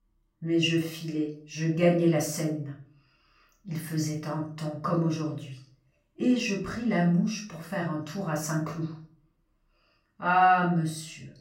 Mais je filai, je gagnai la scène. Il faisait un temps comme aujourd'hui, et je pris la mouche pour faire un tour à Saint-Cloud. Ah, monsieur,